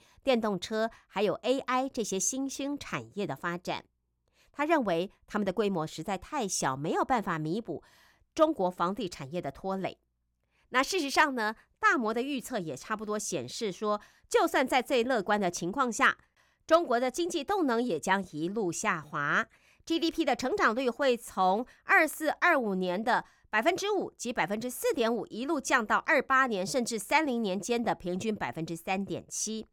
、电动车还有 AI 这些新兴产业的发展。他认为他们的规模实在太小，没有办法弥补中国房地产业的拖累。那事实上呢？大摩的预测也差不多显示说，就算在最乐观的情况下，中国的经济动能也将一路下滑。GDP 的成长率会从二四二五年的百分之五及百分之四点五，一路降到二八年甚至三零年间的平均百分之三点七